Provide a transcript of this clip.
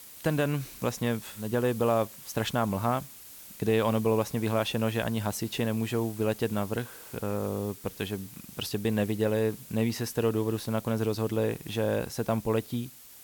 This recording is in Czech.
Ten den vlastně v neděli byla strašná mlha kdy ono bylo vlastně vyhlášeno, že ani hasiči nemůžou vyletět na vrch, e, protože prostě by neviděli, neví se z kterého důvodu se nakonec rozhodli, že se tam poletí.